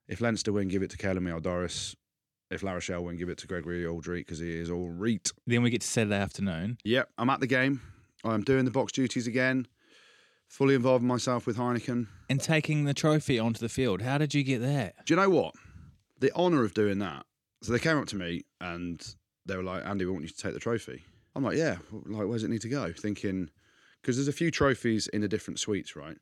if Leinster win, give it to Kayla Miell Doris. If Larry wouldn't give it to Gregory Aldrete because he is all reet. Then we get to Saturday afternoon. Yep, I'm at the game. I'm doing the box duties again, fully involving myself with Heineken. And taking the trophy onto the field. How did you get that? Do you know what? The honour of doing that. So they came up to me and they were like, Andy, we want you to take the trophy. I'm like, yeah, like, where's it need to go? Thinking, because there's a few trophies in the different suites, right?